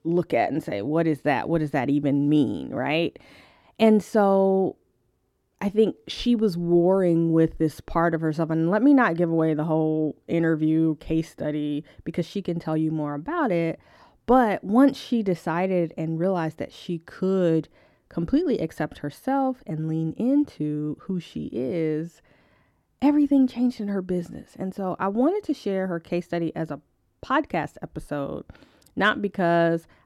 look at and say, What is that? What does that even mean? Right. And so I think she was warring with this part of herself. And let me not give away the whole interview case study because she can tell you more about it. But once she decided and realized that she could completely accept herself and lean into who she is, everything changed in her business. And so I wanted to share her case study as a Podcast episode, not because